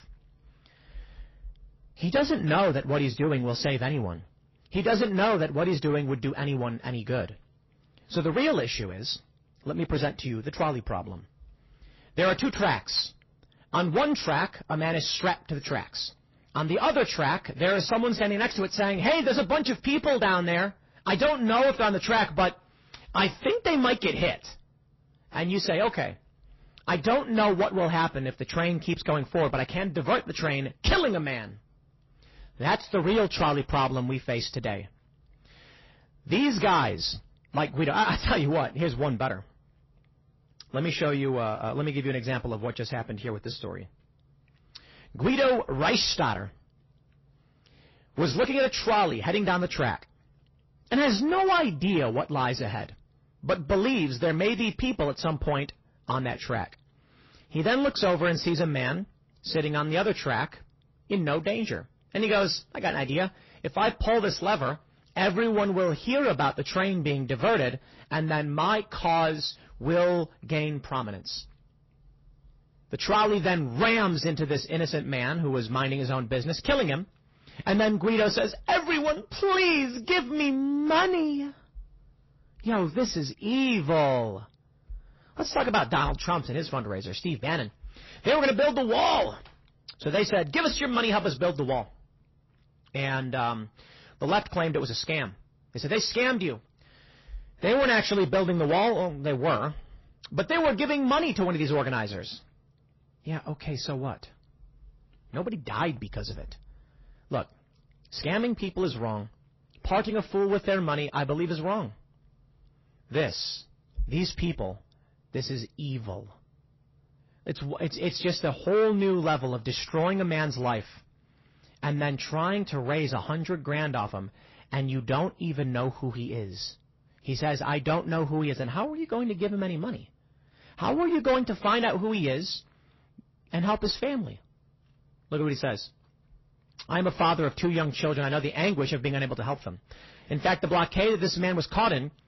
he doesn't know that what he's doing will save anyone. He doesn't know that what he's doing would do anyone any good. So, the real issue is let me present to you the trolley problem. There are two tracks. On one track, a man is strapped to the tracks. On the other track, there is someone standing next to it saying, hey, there's a bunch of people down there. I don't know if they're on the track, but I think they might get hit. And you say, okay, I don't know what will happen if the train keeps going forward, but I can divert the train, killing a man. That's the real trolley problem we face today. These guys, like Guido, I'll tell you what, here's one better. Let me show you, uh, uh, let me give you an example of what just happened here with this story. Guido Reichstatter was looking at a trolley heading down the track and has no idea what lies ahead but believes there may be people at some point on that track he then looks over and sees a man sitting on the other track in no danger and he goes i got an idea if i pull this lever everyone will hear about the train being diverted and then my cause will gain prominence the trolley then rams into this innocent man who was minding his own business killing him and then Guido says, Everyone, please give me money. Yo, this is evil. Let's talk about Donald Trump and his fundraiser, Steve Bannon. They were going to build the wall. So they said, Give us your money, help us build the wall. And um, the left claimed it was a scam. They said, They scammed you. They weren't actually building the wall. Well, they were. But they were giving money to one of these organizers. Yeah, okay, so what? Nobody died because of it look scamming people is wrong parting a fool with their money i believe is wrong this these people this is evil it's it's, it's just a whole new level of destroying a man's life and then trying to raise a hundred grand off him and you don't even know who he is he says i don't know who he is and how are you going to give him any money how are you going to find out who he is and help his family look at what he says. I'm a father of two young children. I know the anguish of being unable to help them. In fact, the blockade that this man was caught in